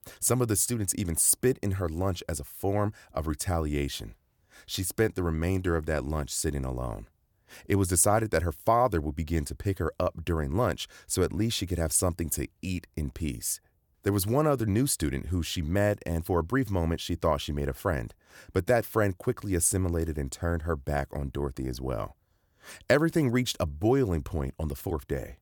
Some of the students even spit in her lunch as a form of retaliation. She spent the remainder of that lunch sitting alone. It was decided that her father would begin to pick her up during lunch so at least she could have something to eat in peace. There was one other new student who she met, and for a brief moment she thought she made a friend, but that friend quickly assimilated and turned her back on Dorothy as well. Everything reached a boiling point on the fourth day.